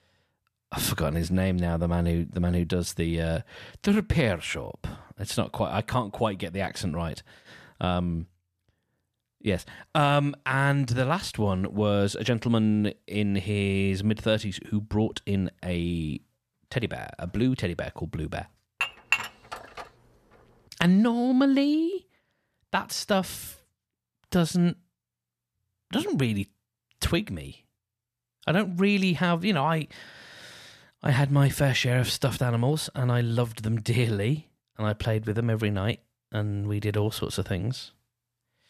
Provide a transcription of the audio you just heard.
forgotten his name now the man who the man who does the uh the repair shop it's not quite i can't quite get the accent right um yes um, and the last one was a gentleman in his mid 30s who brought in a teddy bear a blue teddy bear called blue bear and normally that stuff doesn't doesn't really twig me i don't really have you know i i had my fair share of stuffed animals and i loved them dearly and i played with them every night and we did all sorts of things